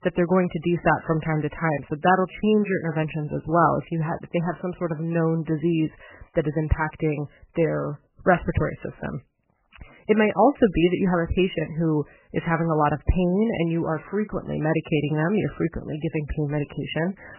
that they're going to desat from time to time. So that'll change your interventions as well if you have, if they have some sort of known disease that is impacting their respiratory system. It might also be that you have a patient who is having a lot of pain and you are frequently medicating them. You're frequently giving pain medication.